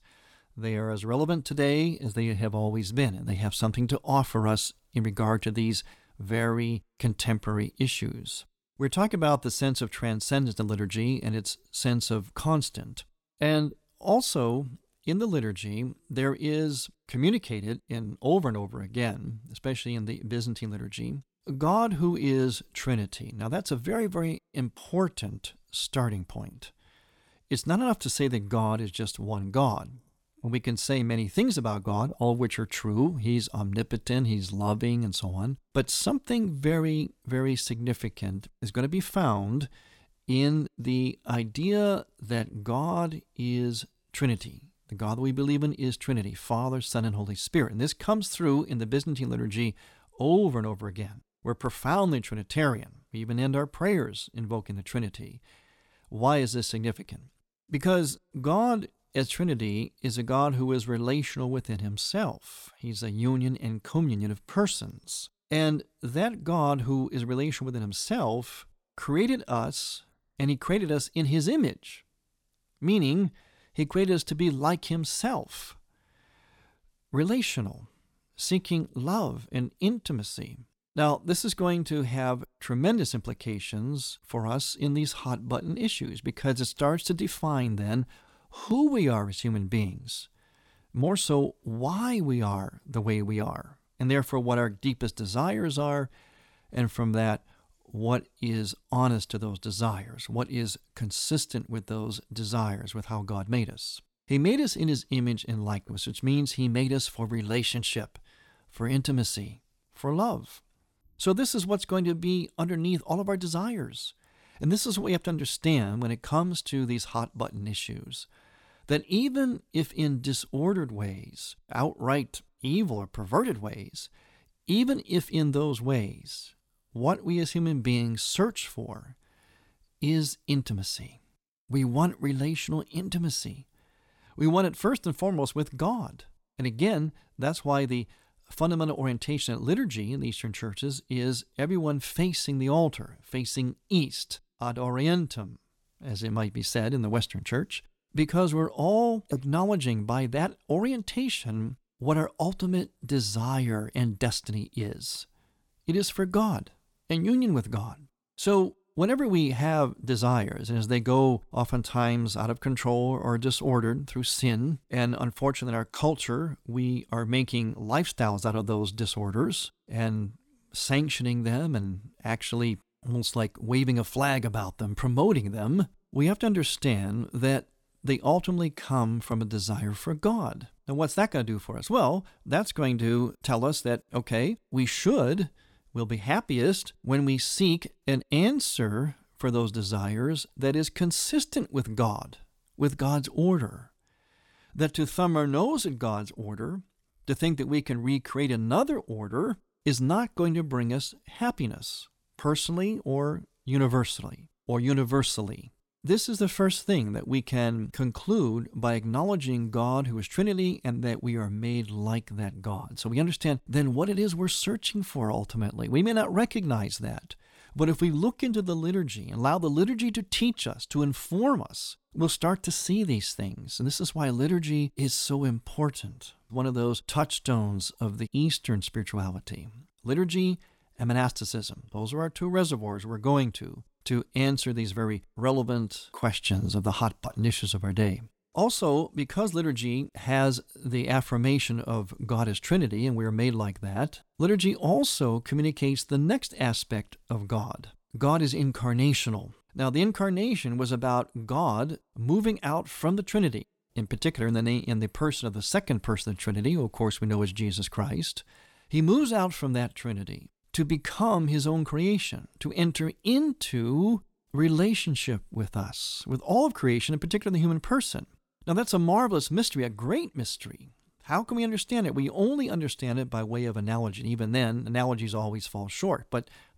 They are as relevant today as they have always been, and they have something to offer us in regard to these very contemporary issues. We're talking about the sense of transcendence in liturgy and its sense of constant. And also, in the liturgy, there is communicated in, over and over again, especially in the Byzantine liturgy. God, who is Trinity. Now, that's a very, very important starting point. It's not enough to say that God is just one God. We can say many things about God, all of which are true. He's omnipotent, He's loving, and so on. But something very, very significant is going to be found in the idea that God is Trinity. The God that we believe in is Trinity Father, Son, and Holy Spirit. And this comes through in the Byzantine liturgy over and over again. We're profoundly Trinitarian. We even end our prayers invoking the Trinity. Why is this significant? Because God, as Trinity, is a God who is relational within himself. He's a union and communion of persons. And that God, who is relational within himself, created us and he created us in his image, meaning he created us to be like himself, relational, seeking love and intimacy. Now, this is going to have tremendous implications for us in these hot button issues because it starts to define then who we are as human beings, more so why we are the way we are, and therefore what our deepest desires are, and from that, what is honest to those desires, what is consistent with those desires, with how God made us. He made us in His image and likeness, which means He made us for relationship, for intimacy, for love. So, this is what's going to be underneath all of our desires. And this is what we have to understand when it comes to these hot button issues that even if in disordered ways, outright evil or perverted ways, even if in those ways, what we as human beings search for is intimacy. We want relational intimacy. We want it first and foremost with God. And again, that's why the Fundamental orientation at liturgy in the Eastern churches is everyone facing the altar, facing East, ad orientum, as it might be said in the Western church, because we're all acknowledging by that orientation what our ultimate desire and destiny is it is for God and union with God. So Whenever we have desires, and as they go oftentimes out of control or disordered through sin, and unfortunately in our culture, we are making lifestyles out of those disorders and sanctioning them and actually almost like waving a flag about them, promoting them, we have to understand that they ultimately come from a desire for God. And what's that going to do for us? Well, that's going to tell us that, okay, we should. We'll be happiest when we seek an answer for those desires that is consistent with God, with God's order. That to thumb our nose at God's order, to think that we can recreate another order, is not going to bring us happiness, personally or universally, or universally. This is the first thing that we can conclude by acknowledging God who is Trinity and that we are made like that God. So we understand then what it is we're searching for ultimately. We may not recognize that, but if we look into the liturgy, allow the liturgy to teach us, to inform us, we'll start to see these things. And this is why liturgy is so important. One of those touchstones of the Eastern spirituality. Liturgy and monasticism, those are our two reservoirs we're going to. To answer these very relevant questions of the hot button issues of our day. Also, because liturgy has the affirmation of God as Trinity and we are made like that, liturgy also communicates the next aspect of God. God is incarnational. Now, the incarnation was about God moving out from the Trinity, in particular in the, in the person of the second person of the Trinity, who of course we know is Jesus Christ. He moves out from that Trinity. To become his own creation, to enter into relationship with us, with all of creation, in particular the human person. Now that's a marvelous mystery, a great mystery. How can we understand it? We only understand it by way of analogy. And even then, analogies always fall short, but